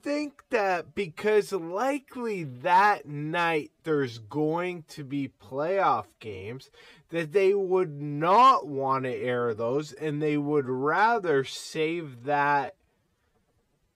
think that because likely that night there's going to be playoff games that they would not want to air those and they would rather save that